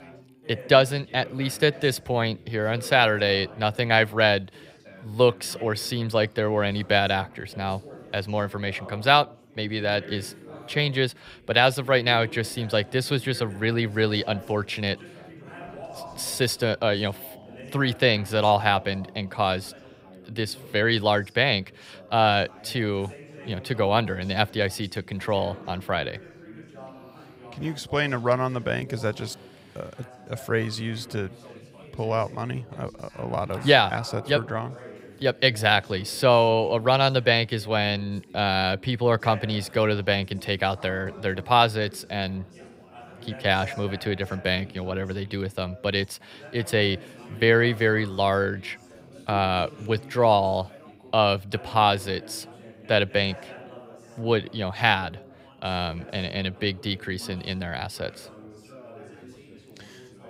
it doesn't at least at this point here on saturday nothing i've read looks or seems like there were any bad actors now as more information comes out maybe that is changes but as of right now it just seems like this was just a really really unfortunate system uh, you know f- three things that all happened and caused this very large bank uh, to you know to go under and the fdic took control on friday can you explain a run on the bank is that just a, a phrase used to pull out money a, a lot of yeah, assets yep. were drawn yep exactly so a run on the bank is when uh, people or companies go to the bank and take out their their deposits and keep cash move it to a different bank you know whatever they do with them but it's it's a very very large uh, withdrawal of deposits that a bank would you know had Um, and and a big decrease in in their assets.